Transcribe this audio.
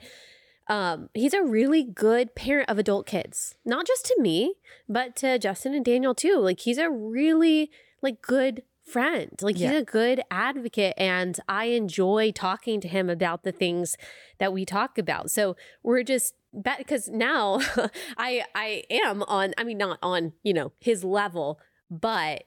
um, he's a really good parent of adult kids, not just to me, but to Justin and Daniel too. Like he's a really like good. Friend. Like yeah. he's a good advocate. And I enjoy talking to him about the things that we talk about. So we're just bet because now I I am on, I mean, not on, you know, his level,